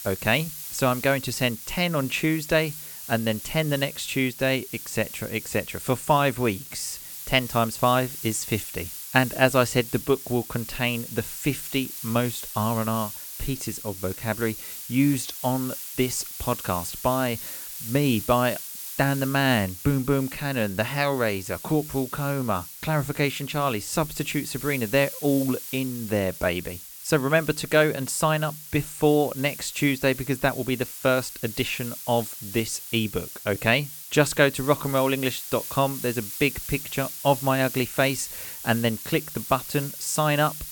Okay, so I'm going to send 10 on Tuesday and then 10 the next Tuesday, etc., etc., for five weeks. 10 times five is 50 and as i said the book will contain the 50 most r&r pieces of vocabulary used on this podcast by me by dan the man boom boom cannon the hellraiser corporal coma clarification charlie substitute sabrina they're all in there baby so remember to go and sign up before next Tuesday because that will be the first edition of this ebook, okay? Just go to rockandrollenglish.com. There's a big picture of my ugly face. And then click the button, sign up.